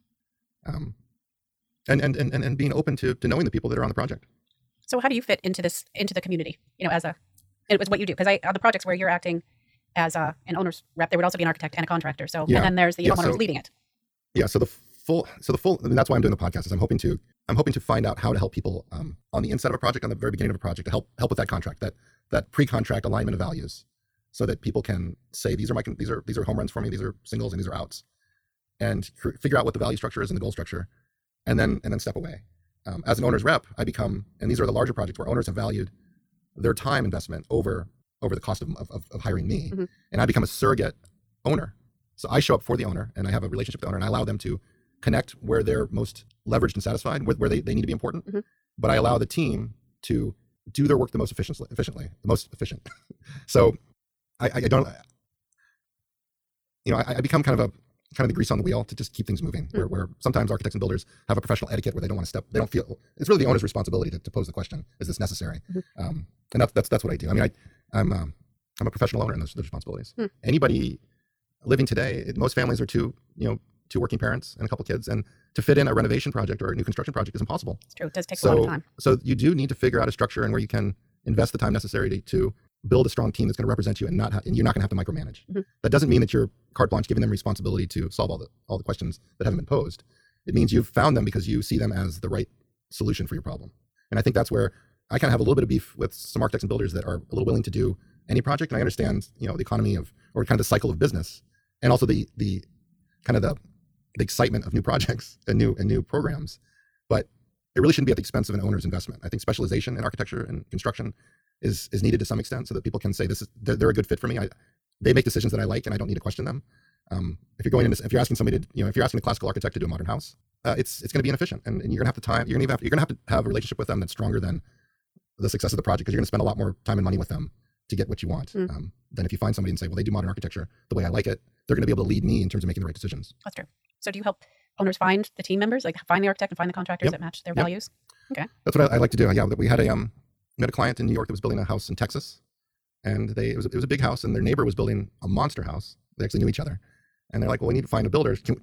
Um and, and, and, and, and, being open to, to knowing the people that are on the project. So how do you fit into this, into the community, you know, as a, it was what you do. Cause I, on the projects where you're acting as a, an owner's rep, there would also be an architect and a contractor. So, yeah. and then there's the yeah, homeowner so, who's leading it. Yeah. So the full, so the full, I and mean, that's why I'm doing the podcast is I'm hoping to, I'm hoping to find out how to help people, um, on the inside of a project on the very beginning of a project to help help with that contract that that pre-contract alignment of values so that people can say these are my con- these are these are home runs for me these are singles and these are outs and cr- figure out what the value structure is and the goal structure and then and then step away um, as an owner's rep I become and these are the larger projects where owners have valued their time investment over over the cost of of of, of hiring me mm-hmm. and i become a surrogate owner so i show up for the owner and i have a relationship with the owner and i allow them to connect where they're most leveraged and satisfied with where they they need to be important mm-hmm. but i allow the team to do their work the most efficiently efficiently the most efficient so I, I don't you know I, I become kind of a kind of the grease on the wheel to just keep things moving mm. where where sometimes architects and builders have a professional etiquette where they don't want to step they don't feel it's really the owner's responsibility to to pose the question is this necessary mm-hmm. um, and that's that's that's what I do I mean I I'm um I'm a professional owner in those those responsibilities mm. anybody. Living today, most families are two, you know, two working parents and a couple kids, and to fit in a renovation project or a new construction project is impossible. It's true; it does take a lot of time. So you do need to figure out a structure and where you can invest the time necessary to build a strong team that's going to represent you, and not and you're not going to have to micromanage. Mm -hmm. That doesn't mean that you're carte blanche giving them responsibility to solve all the all the questions that haven't been posed it means you've found them because you see them as the right solution for your problem and i think that's where i kind of have a little bit of beef with some architects and builders that are a little willing to do any project and i understand you know the economy of or kind of the cycle of business and also the the kind of the the excitement of new projects and new and new programs but it really shouldn't be at the expense of an owner's investment. I think specialization in architecture and construction is, is needed to some extent, so that people can say this is they're, they're a good fit for me. I they make decisions that I like, and I don't need to question them. Um, if you're going into, if you're asking somebody to, you know, if you're asking a classical architect to do a modern house, uh, it's it's going to be inefficient, and, and you're going have to time. You're going you're going to have to have a relationship with them that's stronger than. The success of the project because you're going to spend a lot more time and money with them to get what you want mm. um, than if you find somebody and say, "Well, they do modern architecture the way I like it." They're going to be able to lead me in terms of making the right decisions. That's true. So, do you help owners find the team members, like find the architect and find the contractors yep. that match their values? Yep. Okay, that's what I, I like to do. Yeah, we had a um we had a client in New York that was building a house in Texas and they it was a, it was a big house and their neighbor was building a monster house they actually knew each other and they're like well we need to find a builder can